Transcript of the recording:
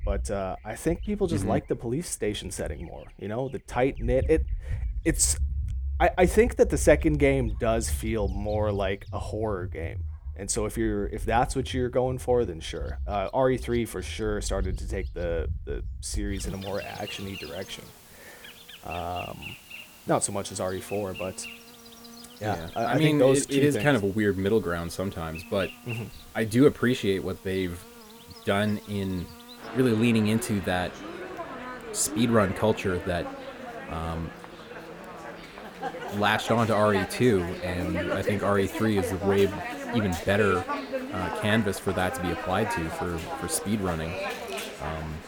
but uh I think people just mm-hmm. like the police station setting more, you know the tight knit it it's I, I think that the second game does feel more like a horror game, and so if you're if that's what you're going for, then sure uh r e three for sure started to take the the series in a more actiony direction um not so much as RE four, but Yeah, yeah. I, I mean think those it, it is things. kind of a weird middle ground sometimes, but mm-hmm. I do appreciate what they've done in really leaning into that speedrun culture that um lashed onto RE2 and I think RE three is a way even better uh canvas for that to be applied to for, for speedrunning. Um